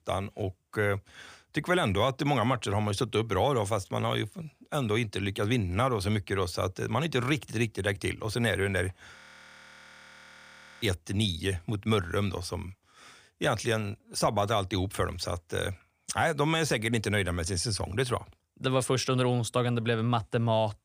och eh, tycker väl ändå att i många matcher har man ju suttit upp bra, då, fast man har ju ändå inte lyckats vinna då, så mycket. Då, så att Man har inte riktigt, riktigt däckt till och sen är det ju den där 1-9 mot Mörrum då, som egentligen sabbade sabbat alltihop för dem. Så nej, eh, de är säkert inte nöjda med sin säsong, det tror jag. Det var först under onsdagen det blev